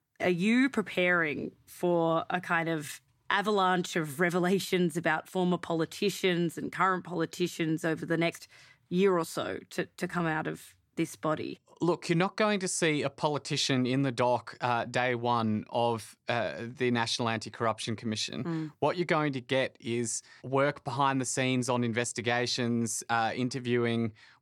are you preparing for a kind of avalanche of revelations about former politicians and current politicians over the next year or so to, to come out of this body? Look, you're not going to see a politician in the dock uh, day one of uh, the National Anti Corruption Commission. Mm. What you're going to get is work behind the scenes on investigations, uh, interviewing